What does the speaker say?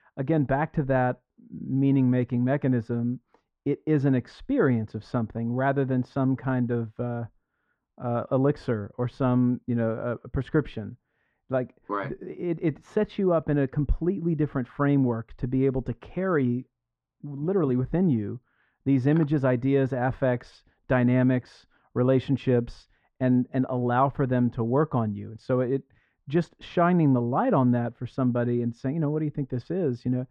again, back to that. Meaning-making mechanism. It is an experience of something rather than some kind of uh, uh, elixir or some you know a prescription. Like right. it, it sets you up in a completely different framework to be able to carry, literally within you, these images, yeah. ideas, affects, dynamics, relationships, and and allow for them to work on you. And so it just shining the light on that for somebody and saying, you know, what do you think this is, you know,